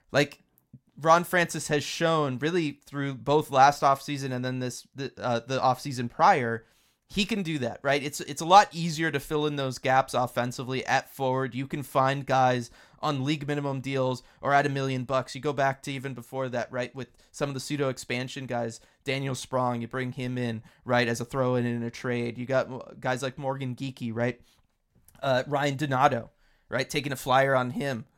like Ron Francis has shown really through both last offseason and then this the uh, the off prior. He can do that, right? It's it's a lot easier to fill in those gaps offensively at forward. You can find guys on league minimum deals or at a million bucks. You go back to even before that, right? With some of the pseudo expansion guys, Daniel Sprong. You bring him in, right, as a throw in in a trade. You got guys like Morgan Geeky, right? Uh Ryan Donato, right? Taking a flyer on him,